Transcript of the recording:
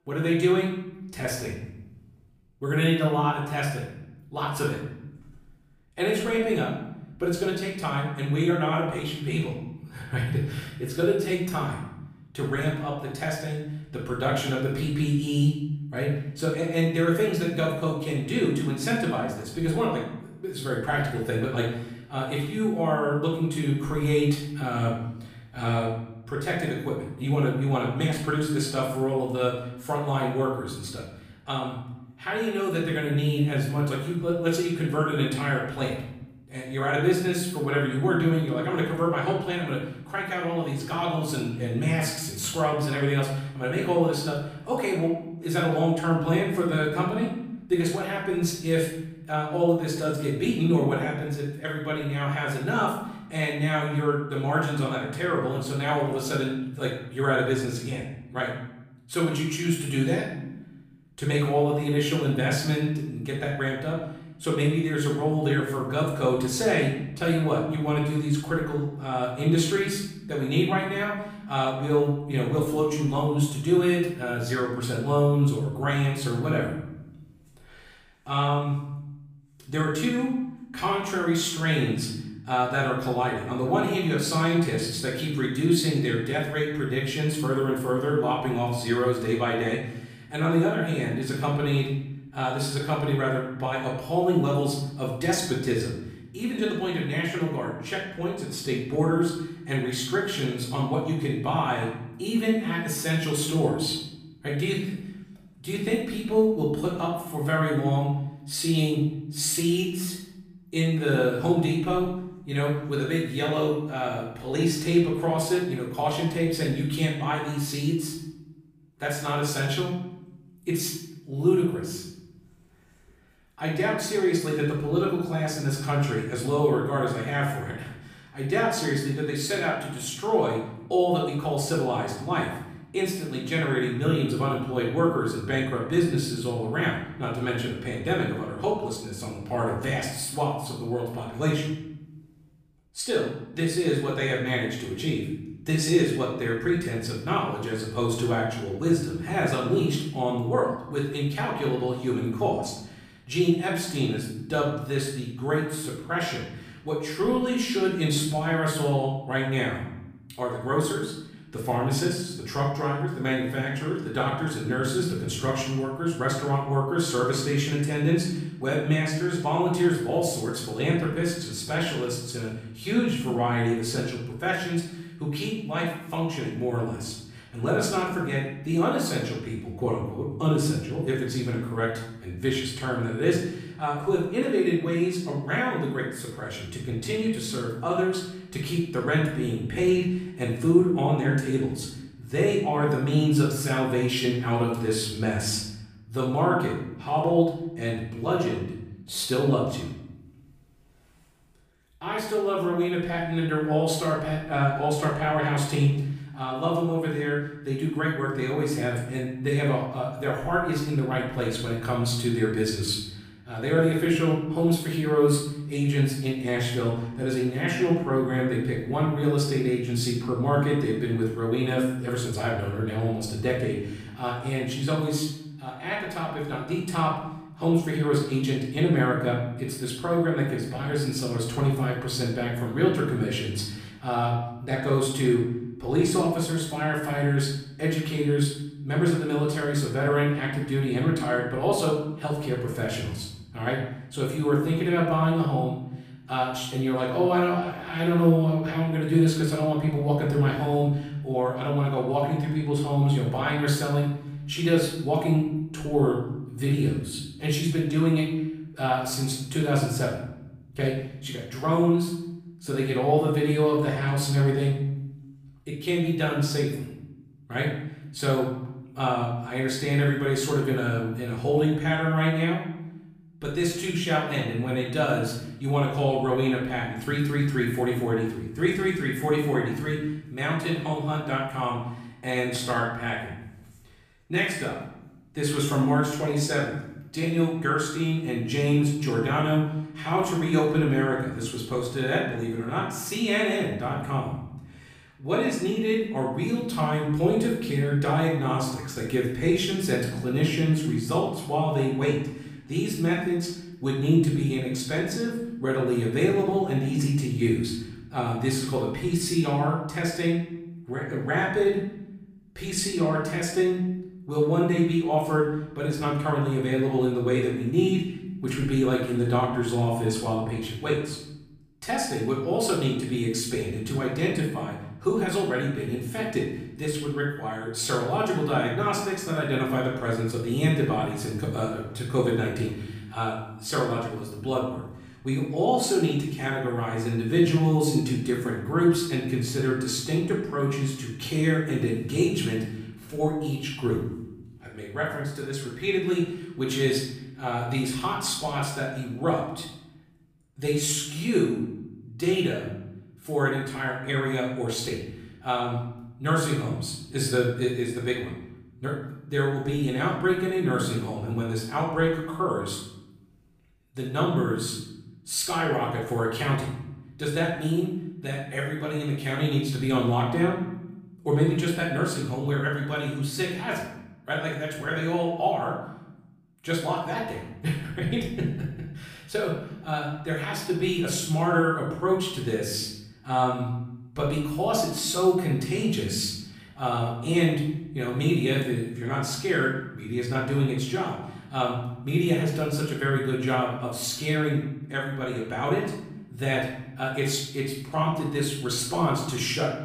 What are they doing? Testing. We're going to need a lot of testing, lots of it. And it's ramping up, but it's going to take time. And we are not a patient people, right? It's going to take time to ramp up the testing, the production of the PPE. Right. So, and there are things that GovCo can do to incentivize this because, one, like, it's a very practical thing. But, like, uh, if you are looking to create uh, uh, protective equipment, you want to you want to mass produce this stuff for all of the frontline workers and stuff. Um, how do you know that they're going to need as much? Like, you let's say you convert an entire plant you're out of business for whatever you were doing you're like i'm going to convert my whole plant i'm going to crank out all of these goggles and, and masks and scrubs and everything else i'm going to make all of this stuff okay well is that a long term plan for the company because what happens if uh, all of this does get beaten or what happens if everybody now has enough and now you're the margins on that are terrible and so now all of a sudden like you're out of business again right so would you choose to do that to make all of the initial investment and get that ramped up, so maybe there's a role there for GovCo to say, "Tell you what, you want to do these critical uh, industries that we need right now? Uh, we'll, you know, we'll float you loans to do it, zero uh, percent loans or grants or whatever." Um, there are two contrary strains uh, that are colliding. On the one hand, you have scientists that keep reducing their death rate predictions further and further, lopping off zeros day by day. And on the other hand, is accompanied. Uh, this is accompanied rather by appalling levels of despotism, even to the point of national guard checkpoints at state borders and restrictions on what you can buy, even at essential stores. Right? Do you th- do you think people will put up for very long seeing seeds in the Home Depot? You know, with a big yellow uh, police tape across it. You know, caution tape saying you can't buy these seeds. That's not essential. It's ludicrous. I doubt seriously that the political class in this country, as low a regard as I have for it, I doubt seriously that they set out to destroy all that we call civilized life, instantly generating millions of unemployed workers and bankrupt businesses all around, not to mention a pandemic of utter hopelessness on the part of vast swaths of the world's population. Still, this is what they have managed to achieve. This is what their pretense of knowledge as opposed to actual wisdom has unleashed on the world with incalculable human cost. Gene Epstein has dubbed this the great suppression. What truly should inspire us all right now. Are the grocers, the pharmacists, the truck drivers, the manufacturers, the doctors and nurses, the construction workers, restaurant workers, service station attendants, webmasters, volunteers of all sorts, philanthropists, and specialists in a huge variety of essential professions who keep life functioning more or less? And let us not forget the unessential people, quote unquote, unessential, if it's even a correct. And vicious term that it is, uh, who have innovated ways around the Great Suppression to continue to serve others, to keep the rent being paid and food on their tables. They are the means of salvation out of this mess. The market, hobbled and bludgeoned, still loves you. I still love Rowena Patton and her All Star uh, All Star Powerhouse team. Uh, love them over there. They do great work. They always have, and they have a uh, their heart is in the right place when it comes to their business. Uh, they are the official Homes for Heroes agents in Asheville. That is a national program. They pick one real estate agency per market. They've been with Rowena ever since I've known her. Now almost a decade, uh, and she's always uh, at the top, if not the top. Homes for Heroes agent in America. It's this program that gives buyers and sellers twenty-five percent back from realtor commissions. Uh, that goes to police officers, firefighters, educators, members of the military, so veteran, active duty, and retired, but also healthcare professionals. All right. So if you are thinking about buying a home, uh, and you're like, oh, I don't, I, I don't know how I'm going to do this because I don't want people walking through my home, or I don't want to go walking through people's homes, you know, buying or selling. She does walking tour. Videos and she's been doing it uh, since 2007. Okay, she got drones, so they get all the video of the house and everything. It can be done safely, right? So, uh, I understand everybody's sort of in a, in a holding pattern right now, but this too shall end. And when it does, you want to call Rowena Patton 333 4483. 333 4483, mountainhomehunt.com, and start packing. Next up. This was from March 27th. Daniel Gerstein and James Giordano, How to Reopen America. This was posted at, believe it or not, CNN.com. What is needed are real time point of care diagnostics that give patients and clinicians results while they wait. These methods would need to be inexpensive, readily available, and easy to use. Uh, this is called a PCR testing, ra- rapid PCR testing. Will one day be offered, but is not currently available in the way that we need, which would be like in the doctor's office while the patient waits. Testing would also need to be expanded to identify who has already been infected. This would require serological diagnostics that identify the presence of the antibodies in, uh, to COVID 19. Um, serological is the blood work. We also need to categorize individuals into different groups and consider distinct approaches to care and engagement for each group. I've made reference to this repeatedly, which is uh, these hot spots that erupt. They skew data for an entire area or state. Um, nursing homes is the is the big one. There will be an outbreak in a nursing home, and when this outbreak occurs, the numbers skyrocket for a county. Does that mean that everybody in the county needs to be on lockdown, or maybe just that nursing home where everybody who's sick has it? Right? Like, that's where they all are. Just lock that down. right? so, uh, there has to be a smarter approach to this. Um, but because it's so contagious, uh, and, you know, media, if, it, if you're not scared, media is not doing its job. Um, media has done such a very good job of scaring everybody about it that. Uh, it's, it's prompted this response to shut